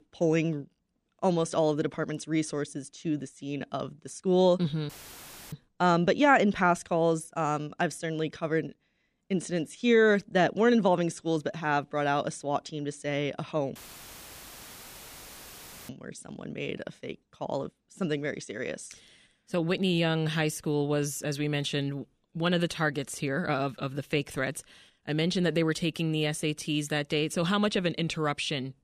pulling almost all of the department's resources to the scene of the school. Mm-hmm. Um, but yeah, in past calls, um, I've certainly covered incidents here that weren't involving schools but have brought out a SWAT team to say a home where someone made a fake call of something very serious. So, Whitney Young High School was, as we mentioned, one of the targets here of, of the fake threats i mentioned that they were taking the sats that day so how much of an interruption